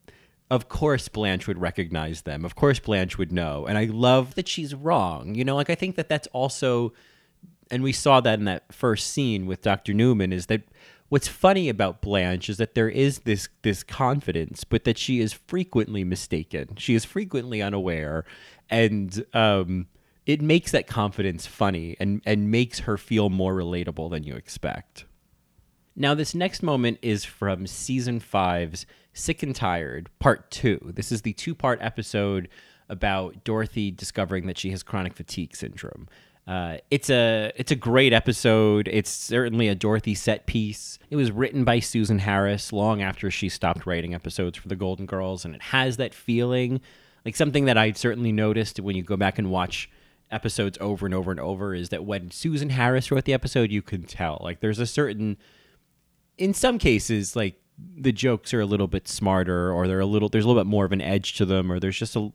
Of course, Blanche would recognize them. Of course, Blanche would know. And I love that she's wrong. You know, like I think that that's also, and we saw that in that first scene with Doctor Newman. Is that what's funny about Blanche is that there is this, this confidence, but that she is frequently mistaken. She is frequently unaware, and um, it makes that confidence funny and and makes her feel more relatable than you expect. Now, this next moment is from season five's. Sick and Tired Part Two. This is the two-part episode about Dorothy discovering that she has chronic fatigue syndrome. Uh, it's a it's a great episode. It's certainly a Dorothy set piece. It was written by Susan Harris long after she stopped writing episodes for the Golden Girls, and it has that feeling like something that I certainly noticed when you go back and watch episodes over and over and over. Is that when Susan Harris wrote the episode, you can tell like there's a certain in some cases like. The jokes are a little bit smarter or they're a little there's a little bit more of an edge to them or there's just a